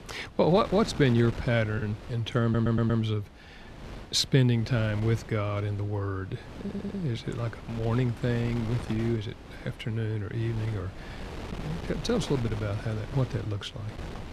Well what, what's been your pattern in terms of spending time with God in the Word? Is it like a morning thing with you? Is it afternoon or evening or tell, tell us a little bit about how that what that looks like.